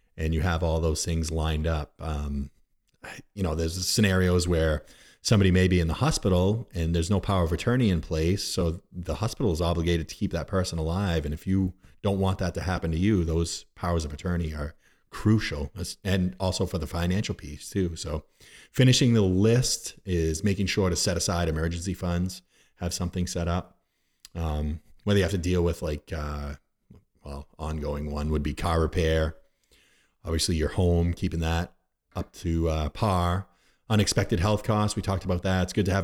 And you have all those things lined up. Um, you know, there's scenarios where somebody may be in the hospital and there's no power of attorney in place. So the hospital is obligated to keep that person alive. And if you don't want that to happen to you, those powers of attorney are crucial and also for the financial piece, too. So finishing the list is making sure to set aside emergency funds, have something set up, um, whether you have to deal with like, uh, well, ongoing one would be car repair. Obviously, your home keeping that up to uh, par. Unexpected health costs—we talked about that. It's good to